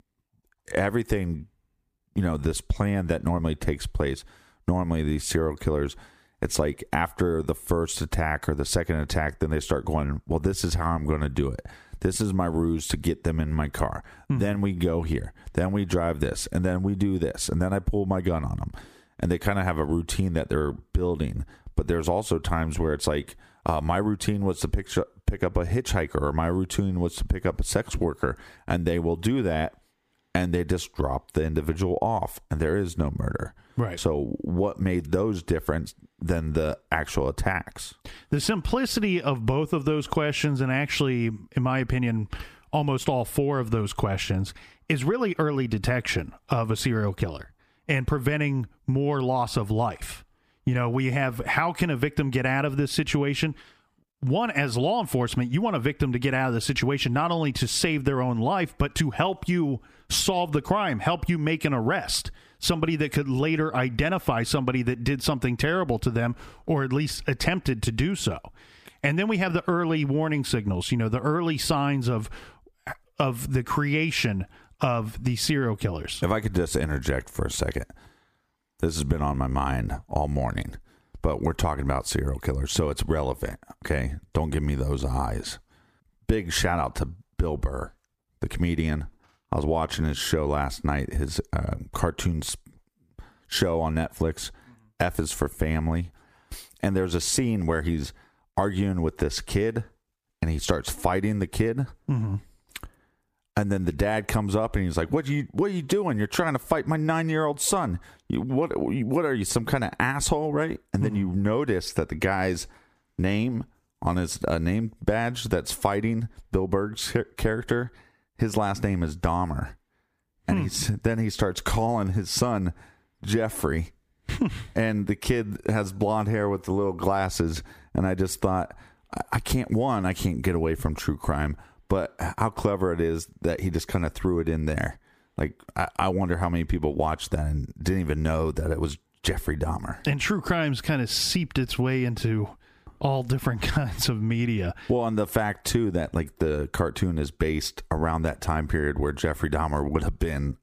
everything you know this plan that normally takes place Normally, these serial killers, it's like after the first attack or the second attack, then they start going, Well, this is how I'm going to do it. This is my ruse to get them in my car. Mm-hmm. Then we go here. Then we drive this. And then we do this. And then I pull my gun on them. And they kind of have a routine that they're building. But there's also times where it's like, uh, My routine was to pick up a hitchhiker, or my routine was to pick up a sex worker. And they will do that. And they just drop the individual off. And there is no murder. Right. So what made those different than the actual attacks? The simplicity of both of those questions and actually in my opinion almost all four of those questions is really early detection of a serial killer and preventing more loss of life. You know, we have how can a victim get out of this situation? One as law enforcement, you want a victim to get out of the situation not only to save their own life but to help you solve the crime, help you make an arrest somebody that could later identify somebody that did something terrible to them or at least attempted to do so. And then we have the early warning signals, you know, the early signs of of the creation of the serial killers. If I could just interject for a second. This has been on my mind all morning. But we're talking about serial killers, so it's relevant, okay? Don't give me those eyes. Big shout out to Bill Burr, the comedian. I was watching his show last night, his uh, cartoons show on Netflix. F is for family, and there's a scene where he's arguing with this kid, and he starts fighting the kid. Mm-hmm. And then the dad comes up, and he's like, "What you What are you doing? You're trying to fight my nine year old son. You, what What are you? Some kind of asshole, right?" And then mm-hmm. you notice that the guy's name on his a uh, name badge that's fighting Bill Berg's character. His last name is Dahmer. And Hmm. he's then he starts calling his son Jeffrey. And the kid has blonde hair with the little glasses. And I just thought I can't one, I can't get away from true crime, but how clever it is that he just kinda threw it in there. Like I I wonder how many people watched that and didn't even know that it was Jeffrey Dahmer. And true crime's kind of seeped its way into all different kinds of media well and the fact too that like the cartoon is based around that time period where jeffrey dahmer would have been